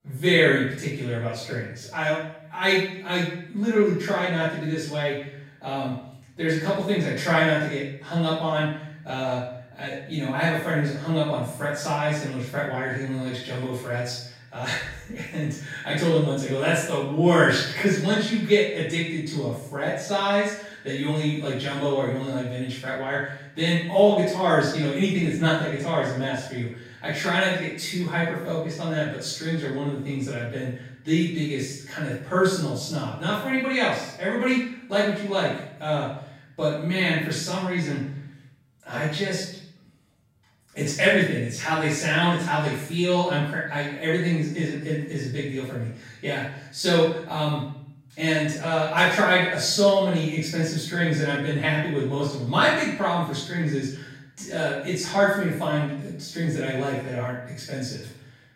very particular about strings. I I I literally try not to be this way. Um, there's a couple things I try not to get hung up on. Uh, uh, you know, I have a friend who's hung up on fret size and it was fret wire. He only likes jumbo frets. Uh, and I told him once I go, that's the worst. Cause once you get addicted to a fret size that you only like jumbo or you only like vintage fret wire, then all guitars, you know, anything that's not that guitar is a mess for you. I try not to get too hyper focused on that, but strings are one of the things that I've been the biggest kind of personal snob. Not for anybody else. Everybody like what you like. Uh, but man, for some reason, I just. It's everything. It's how they sound. It's how they feel. I'm cr- everything is is a big deal for me. Yeah. So, um, and uh, I've tried uh, so many expensive strings, and I've been happy with most of them. My big problem for strings is uh, it's hard for me to find strings that I like that aren't expensive.